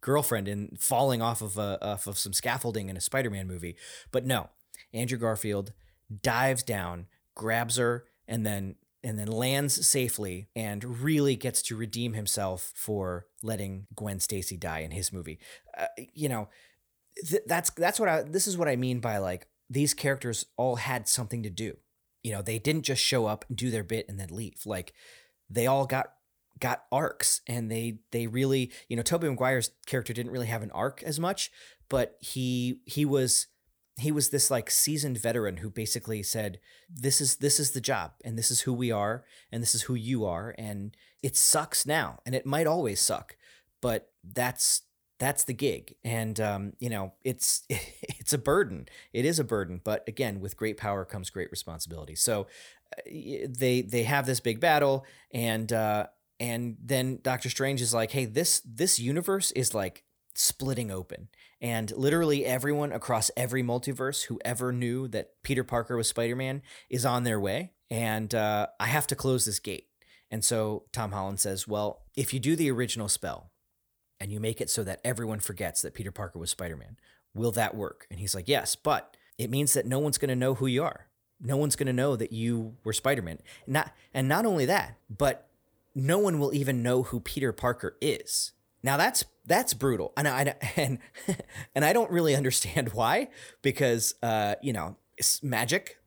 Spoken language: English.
girlfriend in falling off of a, off of some scaffolding in a Spider-Man movie but no Andrew Garfield dives down grabs her and then and then lands safely and really gets to redeem himself for letting Gwen Stacy die in his movie. Uh, you know, th- that's that's what I this is what I mean by like these characters all had something to do. You know, they didn't just show up and do their bit and then leave. Like, they all got got arcs and they they really. You know, Toby Maguire's character didn't really have an arc as much, but he he was he was this like seasoned veteran who basically said this is this is the job and this is who we are and this is who you are and it sucks now and it might always suck but that's that's the gig and um, you know it's it's a burden it is a burden but again with great power comes great responsibility so uh, they they have this big battle and uh and then doctor strange is like hey this this universe is like Splitting open, and literally everyone across every multiverse who ever knew that Peter Parker was Spider Man is on their way. And uh, I have to close this gate. And so Tom Holland says, "Well, if you do the original spell, and you make it so that everyone forgets that Peter Parker was Spider Man, will that work?" And he's like, "Yes, but it means that no one's going to know who you are. No one's going to know that you were Spider Man. Not and not only that, but no one will even know who Peter Parker is." Now that's that's brutal, and I and and I don't really understand why, because uh, you know it's magic,